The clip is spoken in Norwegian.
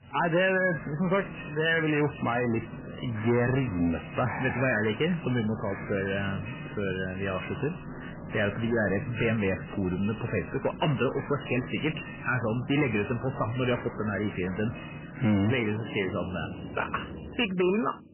Nei, det, det, som sagt, det ville gjort meg litt grinete. Vet du hva jeg liker, som vi må ta opp før, før vi avslutter? Det er at de dere BMW-forumene på Facebook, og andre også helt sikkert, er sånn. De legger ut en post, da, når de har fått den der i 4 sin. Hmm. Legger ut og så skriver de sånn, det Ja, fikk bilen, da.